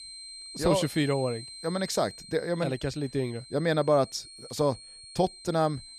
Som jag... 24-åring. Ja men exakt. Det, jag men... Eller kanske lite yngre. Jag menar bara att alltså, Tottenham,